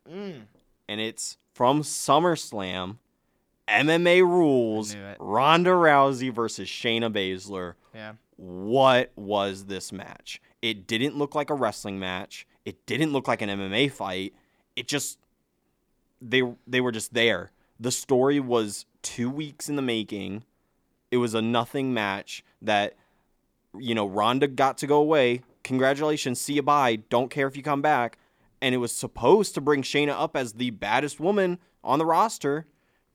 Mm. And it's from SummerSlam. MMA rules Ronda Rousey versus Shayna Baszler. Yeah. What was this match? It didn't look like a wrestling match. It didn't look like an MMA fight. It just they they were just there. The story was two weeks in the making. It was a nothing match that you know Ronda got to go away. Congratulations, see you bye. Don't care if you come back. And it was supposed to bring Shayna up as the baddest woman on the roster